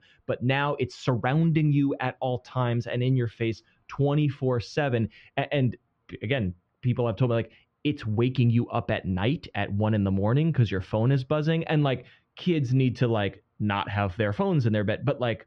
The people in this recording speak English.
but now it's surrounding you at all times and in your face. 24 7 and again people have told me like it's waking you up at night at one in the morning because your phone is buzzing and like kids need to like not have their phones in their bed but like